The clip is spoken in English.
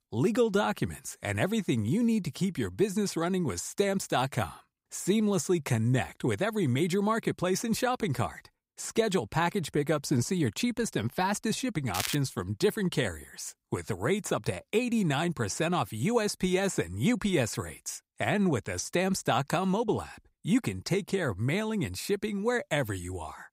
legal documents, and everything you need to keep your business running with Stamps.com seamlessly connect with every major marketplace and shopping cart. Schedule package pickups and see your cheapest and fastest shipping options from different carriers. With rates up to 89% off USPS and UPS rates. And with the Stamps.com mobile app, you can take care of mailing and shipping wherever you are.